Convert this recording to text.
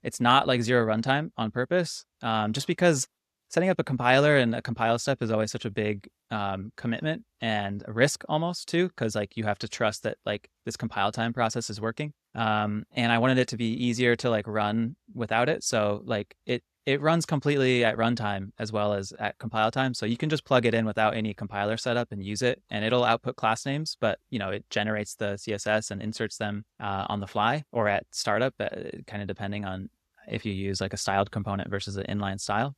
it's not like zero runtime on purpose um, just because Setting up a compiler and a compile step is always such a big um, commitment and a risk almost too, because like you have to trust that like this compile time process is working. Um, and I wanted it to be easier to like run without it, so like it it runs completely at runtime as well as at compile time. So you can just plug it in without any compiler setup and use it, and it'll output class names, but you know it generates the CSS and inserts them uh, on the fly or at startup, kind of depending on if you use like a styled component versus an inline style.